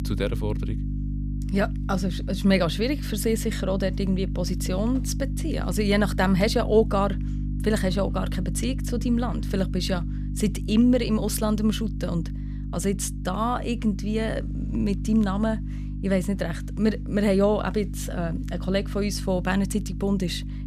zu dieser Forderung? Ja, also es ist mega schwierig für sie sicher auch dort irgendwie eine Position zu beziehen. Also je nachdem hast du ja auch gar, vielleicht hast du ja auch gar keine Beziehung zu deinem Land. Vielleicht bist du ja seit immer im Ausland am und Also jetzt da irgendwie mit deinem Namen, ich weiß nicht recht. Wir, wir haben ja auch, jetzt, äh, ein Kollege von uns von Berner Zeitung Bund ist